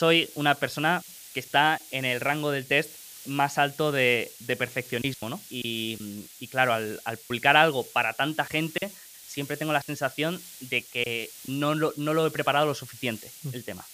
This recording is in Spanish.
una persona que está en el rango del test más alto de, de perfeccionismo, ¿no? y, y claro, al, al publicar algo para tanta gente, siempre tengo la sensación de que no lo, no lo he preparado lo suficiente, uh-huh. el tema.